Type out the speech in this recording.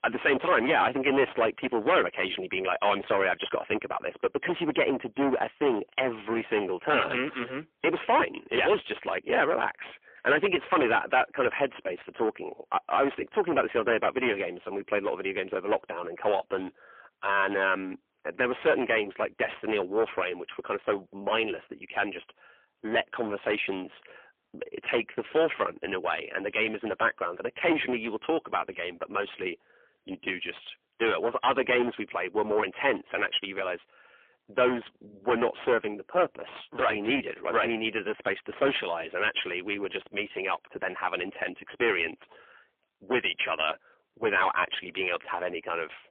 At the same time, yeah, I think in this, like, people were occasionally being like, "Oh, I'm sorry, I've just got to think about this," but because you were getting to do a thing every single turn, mm-hmm, mm-hmm. it was fine. It yeah. was just like, yeah, relax. And I think it's funny that that kind of headspace for talking. I, I was th- talking about this the other day about video games, and we played a lot of video games over lockdown and co-op, and and um, there were certain games like Destiny or Warframe, which were kind of so mindless that you can just let conversations take the forefront in a way and the game is in the background and occasionally you will talk about the game but mostly you do just do it. Whilst other games we played were more intense and actually you realise those were not serving the purpose that right. we needed right? right we needed a space to socialise and actually we were just meeting up to then have an intense experience with each other without actually being able to have any kind of